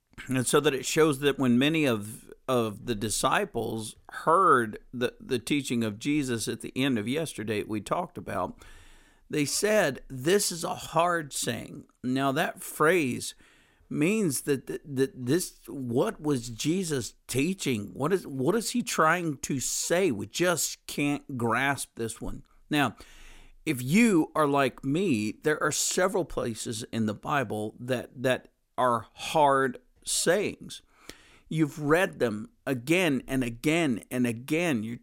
and so that it shows that when many of of the disciples heard the, the teaching of jesus at the end of yesterday we talked about they said this is a hard saying now that phrase means that, that, that this what was jesus teaching what is, what is he trying to say we just can't grasp this one now if you are like me there are several places in the bible that that are hard sayings You've read them again and again and again. You're